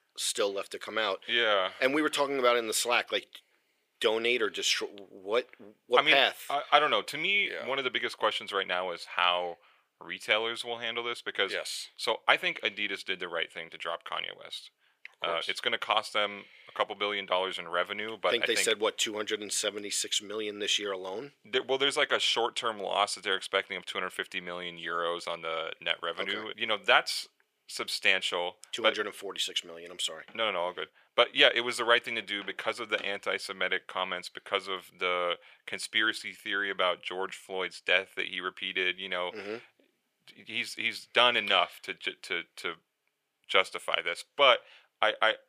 still left to come out. Yeah. And we were talking about in the Slack, like donate or destroy. What, what I mean, path? I, I don't know. To me, yeah. one of the biggest questions right now is how retailers will handle this. Because, yes. so I think Adidas did the right thing to drop Kanye West. Uh, it's going to cost them a couple billion dollars in revenue. But think I they think they said what two hundred and seventy-six million this year alone. Th- well, there's like a short-term loss that they're expecting of two hundred fifty million euros on the net revenue. Okay. You know, that's substantial. Two hundred forty-six but- million. I'm sorry. No, no, no, all good. But yeah, it was the right thing to do because of the anti-Semitic comments, because of the conspiracy theory about George Floyd's death that he repeated. You know, mm-hmm. he's he's done enough to ju- to to justify this, but i